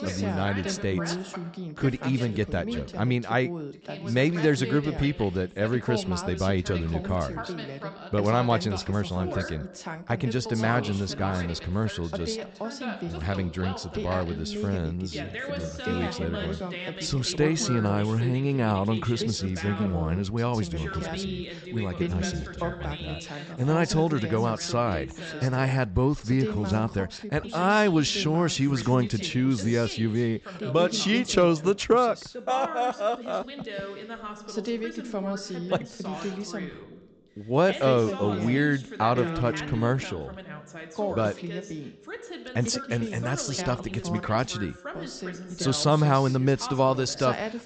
of the united states could even get that joke i mean i maybe there's a group of people that every christmas they buy each other new cars but when i'm watching this commercial i'm thinking I can just imagine this guy in this commercial just, you know, having drinks at the bar with his friends a few weeks later going, "So Stacy and I were hanging out on Christmas Eve drinking wine as we always do on Christmas Eve. We like it nice and intimate like that. And then I told her to go outside, and I had both vehicles out there, and I was sure she was going to choose the SUV, but she chose the truck." like what a, a weird out of touch commercial but and see, and and that's the stuff that gets me crotchety so somehow in the midst of all this stuff